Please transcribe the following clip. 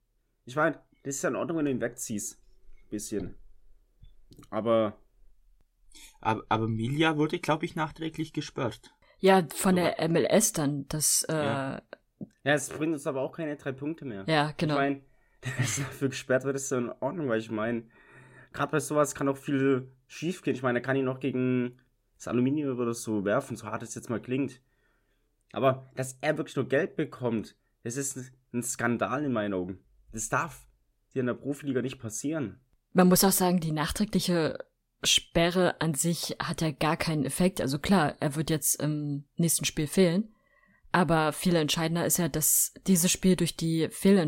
Ich meine, das ist ja in Ordnung, wenn du ihn wegziehst. Ein bisschen. Aber. Aber, aber Milja wurde, glaube ich, nachträglich gesperrt. Ja, von so, der MLS dann, das... Ja, äh, ja es bringt uns aber auch keine drei Punkte mehr. Ja, genau. Ich meine, dafür gesperrt wird es so in Ordnung, weil ich meine, gerade bei sowas kann auch viel schief gehen. Ich meine, er kann ihn noch gegen das Aluminium oder so werfen, so hart es jetzt mal klingt. Aber dass er wirklich nur Geld bekommt, das ist ein Skandal in meinen Augen. Das darf dir in der Profiliga nicht passieren. Man muss auch sagen, die nachträgliche... Sperre an sich hat ja gar keinen Effekt, also klar, er wird jetzt im nächsten Spiel fehlen. Aber viel entscheidender ist ja, dass dieses Spiel durch die